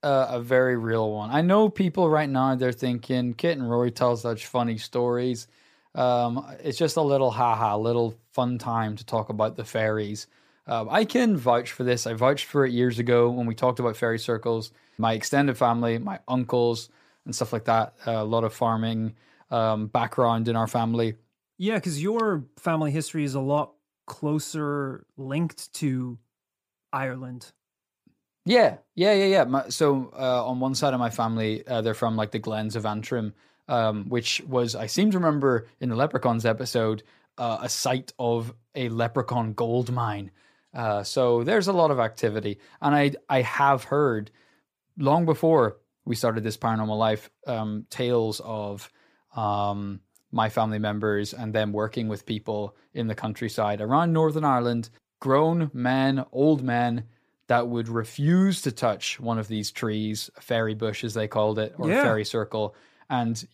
a very real one. I know people right now; they're thinking, "Kit and Rory tell such funny stories." Um, it's just a little, ha ha, little fun time to talk about the fairies. Uh, I can vouch for this. I vouched for it years ago when we talked about fairy circles. My extended family, my uncles, and stuff like that—a uh, lot of farming um, background in our family. Yeah, because your family history is a lot closer linked to Ireland. Yeah, yeah, yeah, yeah. So uh, on one side of my family, uh, they're from like the Glens of Antrim, um, which was I seem to remember in the Leprechauns episode uh, a site of a leprechaun gold mine. Uh, so there's a lot of activity, and I I have heard long before we started this paranormal life um, tales of um, my family members and them working with people in the countryside around Northern Ireland, grown men, old men that would refuse to touch one of these trees a fairy bush as they called it or a yeah. fairy circle and